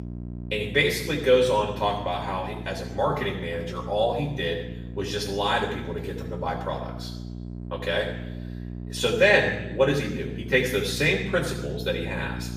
and he basically goes on to talk about how he, as a marketing manager, all he did was just lie to people to get them to buy products. Okay, so then what does he do? He takes those same principles that he has,